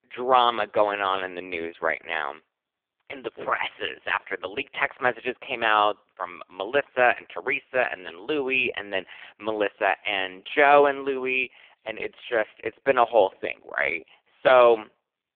drama going on in the news right now. In the presses, after the leaked text messages came out from Melissa and Teresa, and then Louis, and then Melissa and Joe and Louie. and it's just it's been a whole thing, right? So,